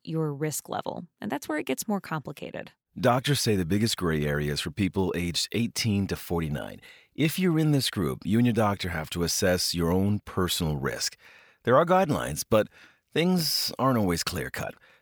your risk level, and that's where it gets more complicated. Doctors say the biggest gray area is for people aged 18 to 49. If you're in this group, you and your doctor have to assess your own personal risk. There are guidelines, but things aren't always clear cut.